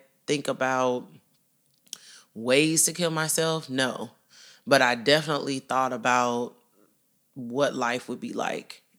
think about ways to kill myself? No. But I definitely thought about what life would be like